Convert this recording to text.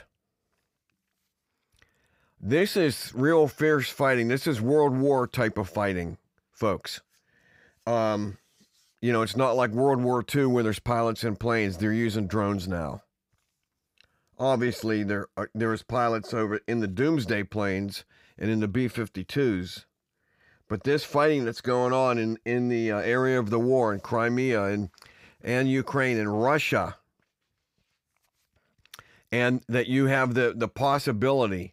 This is real fierce fighting. This is World War type of fighting, folks. Um, you know it's not like world war 2 where there's pilots in planes they're using drones now obviously there are, there is pilots over in the doomsday planes and in the b52s but this fighting that's going on in in the uh, area of the war in crimea and and ukraine and russia and that you have the the possibility